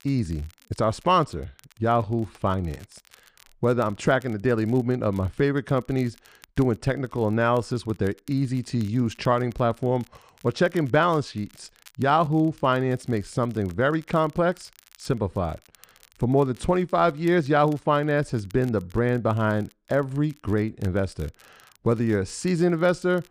easy. It's our sponsor, Yahoo Finance. Whether I'm tracking the daily movement of my favorite companies, doing technical analysis with their easy to use charting platform, or checking balance sheets, Yahoo Finance makes something very complex, simplified. For more than 25 years, Yahoo Finance has been the brand behind every great investor. Whether you're a seasoned investor